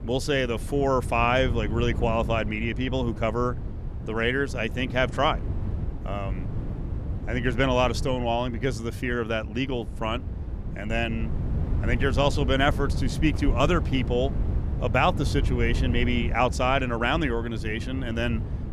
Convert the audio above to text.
we'll say the four or five like really qualified media people who cover the raiders i think have tried um, i think there's been a lot of stonewalling because of the fear of that legal front and then i think there's also been efforts to speak to other people about the situation maybe outside and around the organization and then